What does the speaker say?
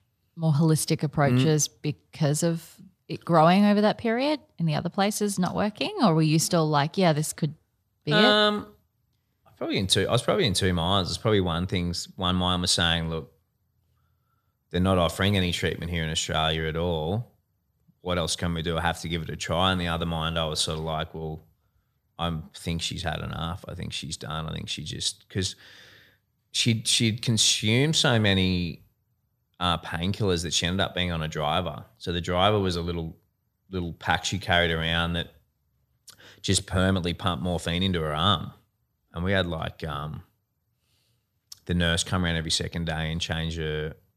more holistic approaches mm-hmm. because of it growing over that period and the other places not working, or were you still like, "Yeah, this could be um, it"? Probably in two. I was probably in two minds. It's probably one thing. One mind was saying, "Look, they're not offering any treatment here in Australia at all." what else can we do? I have to give it a try. And the other mind I was sort of like, well, I think she's had enough. I think she's done. I think she just, cause she'd, she'd consumed so many uh, painkillers that she ended up being on a driver. So the driver was a little, little pack she carried around that just permanently pumped morphine into her arm. And we had like, um, the nurse come around every second day and change her,